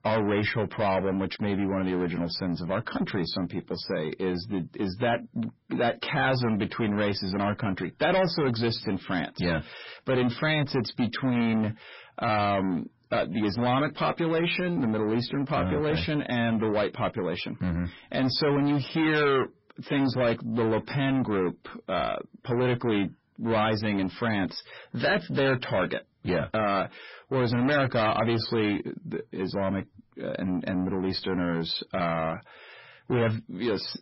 Our racial problem, which may be one of the original sins of our country, some people say, is that, is that that chasm between races in our country that also exists in France. Yeah, but in France, it's between um, uh, the Islamic population, the Middle Eastern population, oh, okay. and the white population. Mm-hmm. And so, when you hear things like the Le Pen group uh, politically rising in France, that's their target. Yeah. Uh, whereas in America, obviously, the Islamic and, and Middle Easterners, uh, we have you know, s-